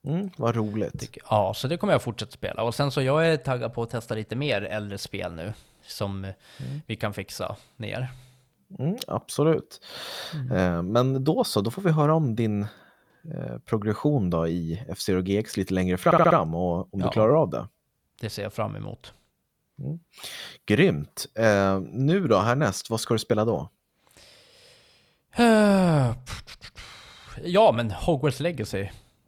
Mm, vad roligt. Ja, så det kommer jag fortsätta spela. Och sen så jag är taggad på att testa lite mer äldre spel nu. Som mm. vi kan fixa ner. Mm, absolut. Mm. Men då så, då får vi höra om din progression då i FC lite längre fram och om ja, du klarar av det. Det ser jag fram emot. Mm. Grymt. Nu då härnäst, vad ska du spela då? Ja, men Hogwarts Legacy.